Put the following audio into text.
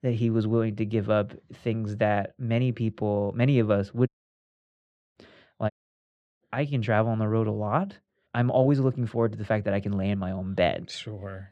that he was willing to give up things that many people, many of us, would Like I can travel on the road a lot. I'm always looking forward to the fact that I can lay in my own bed. Sure.